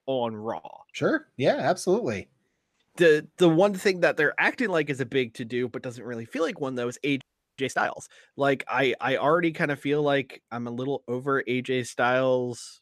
on Raw. Sure. Yeah. Absolutely. The, the one thing that they're acting like is a big to-do, but doesn't really feel like one though is AJ Styles. Like I, I already kind of feel like I'm a little over AJ Styles